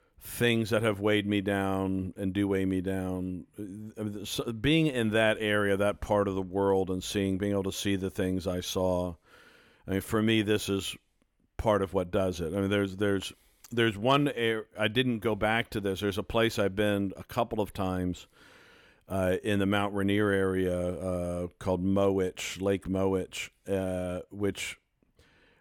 things that have weighed me down and do weigh me down. I mean, being in that area, that part of the world, and seeing, being able to see the things i saw, i mean, for me this is part of what does it. i mean, there's there's there's one air, i didn't go back to this. there's a place i've been a couple of times uh, in the mount rainier area uh, called mowich, lake mowich, uh, which